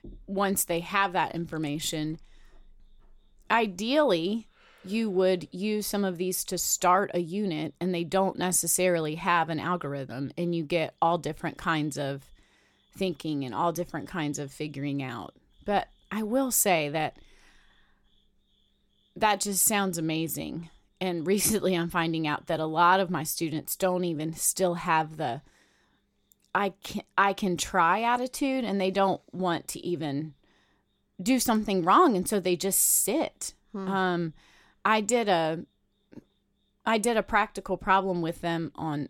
once they have that information, ideally, you would use some of these to start a unit and they don't necessarily have an algorithm and you get all different kinds of thinking and all different kinds of figuring out. But I will say that that just sounds amazing. And recently I'm finding out that a lot of my students don't even still have the. I can I can try attitude and they don't want to even do something wrong. and so they just sit. Hmm. Um, I did a I did a practical problem with them on